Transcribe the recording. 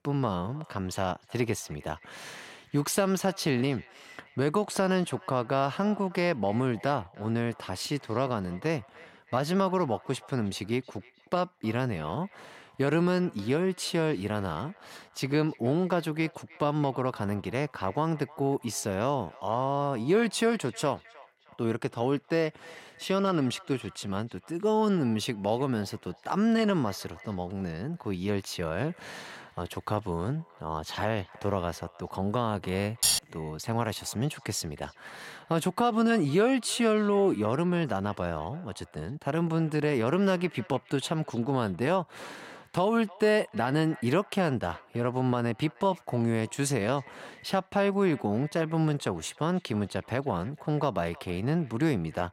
마음 감사드리겠습니다. 6347님, 외국 사는 조카가 한국에 머물다 오늘 다시 돌아가는데, 마지막으로 먹고 싶은 음식이 국밥이라네요. 여름은 이열치열이라나, 지금 온 가족이 국밥 먹으러 가는 길에 가광 듣고 있어요. 아, 이열치열 좋죠. 또 이렇게 더울 때 시원한 음식도 좋지만 또 뜨거운 음식 먹으면서 또땀 내는 맛으로 또 먹는 그 이열치열. 어, 조카분, 어, 잘 돌아가서 또 건강하게 또 생활하셨으면 좋겠습니다. 어, 조카분은 이열치열로 여름을 나나봐요. 어쨌든. 다른 분들의 여름나기 비법도 참 궁금한데요. 더울 때 나는 이렇게 한다. 여러분만의 비법 공유해 주세요. 샵8910 짧은 문자 50원, 긴문자 100원, 콩과 마이케이는 무료입니다.